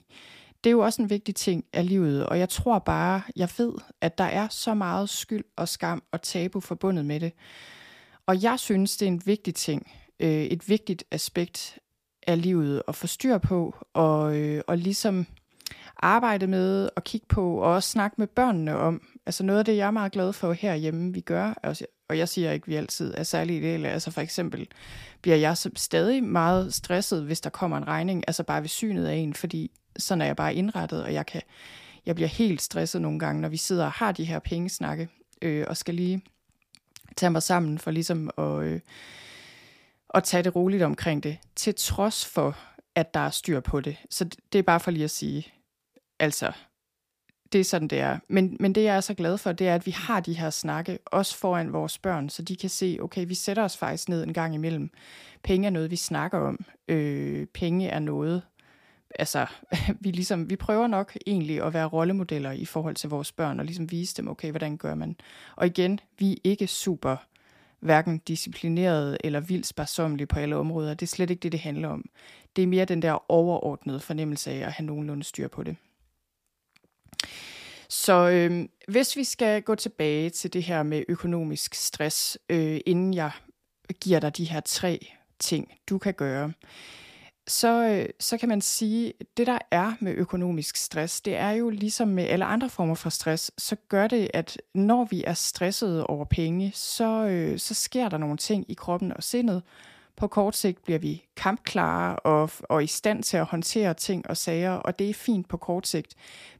det er jo også en vigtig ting af livet, og jeg tror bare, jeg ved, at der er så meget skyld og skam og tabu forbundet med det. Og jeg synes, det er en vigtig ting, et vigtigt aspekt af livet, at få styr på og, og ligesom arbejde med og kigge på og også snakke med børnene om. Altså noget af det, jeg er meget glad for herhjemme, vi gør, og jeg siger ikke, at vi altid er særlig i det, altså for eksempel bliver jeg stadig meget stresset, hvis der kommer en regning, altså bare ved synet af en, fordi sådan er jeg bare indrettet, og jeg, kan, jeg bliver helt stresset nogle gange, når vi sidder og har de her penge snakke øh, og skal lige tage mig sammen for ligesom at, øh, at tage det roligt omkring det, til trods for at der er styr på det. Så det er bare for lige at sige, Altså, det er sådan, det er. Men, men det, jeg er så glad for, det er, at vi har de her snakke også foran vores børn, så de kan se, okay, vi sætter os faktisk ned en gang imellem. Penge er noget, vi snakker om. Øh, penge er noget, altså, vi, ligesom, vi prøver nok egentlig at være rollemodeller i forhold til vores børn, og ligesom vise dem, okay, hvordan gør man. Og igen, vi er ikke super, hverken disciplineret eller vildt sparsomlige på alle områder. Det er slet ikke det, det handler om. Det er mere den der overordnede fornemmelse af at have nogenlunde styr på det. Så øh, hvis vi skal gå tilbage til det her med økonomisk stress, øh, inden jeg giver dig de her tre ting, du kan gøre. Så øh, så kan man sige, at det, der er med økonomisk stress, det er jo ligesom med alle andre former for stress, så gør det, at når vi er stressede over penge, så, øh, så sker der nogle ting i kroppen og sindet. På kort sigt bliver vi kampklare og, og i stand til at håndtere ting og sager, og det er fint på kort sigt.